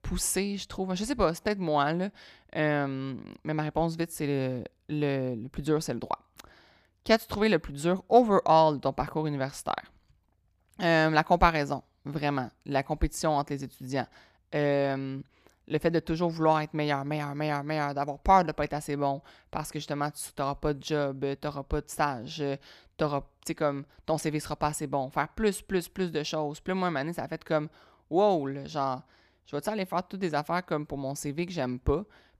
poussé, je trouve. Je sais pas, c'est peut-être moi, là. Euh, mais ma réponse, vite, c'est le, le, le plus dur, c'est le droit. « Qu'as-tu trouvé le plus dur, overall, de ton parcours universitaire? Euh, » La comparaison, vraiment. La compétition entre les étudiants. Euh, le fait de toujours vouloir être meilleur, meilleur, meilleur, meilleur, d'avoir peur de ne pas être assez bon parce que justement, tu n'auras pas de job, tu n'auras pas de stage, tu auras, tu sais, comme ton CV sera pas assez bon. Faire plus, plus, plus de choses. Plus moins ma année, ça fait comme wow, genre, je vais-tu aller faire toutes des affaires comme pour mon CV que j'aime pas?